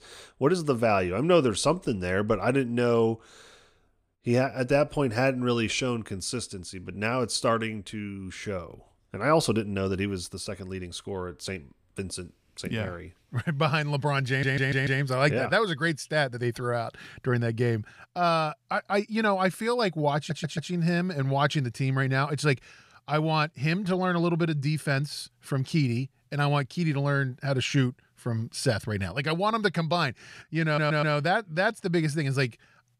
what is the value? I know there's something there, but I didn't know he ha- at that point hadn't really shown consistency. But now it's starting to show. And I also didn't know that he was the second leading scorer at Saint Vincent Saint yeah. Mary, right behind LeBron James. I like yeah. that. That was a great stat that they threw out during that game. Uh, I I you know I feel like watching him and watching the team right now. It's like. I want him to learn a little bit of defense from Keedy, and I want Keedy to learn how to shoot from Seth right now. Like, I want them to combine. You know, that that's the biggest thing is like,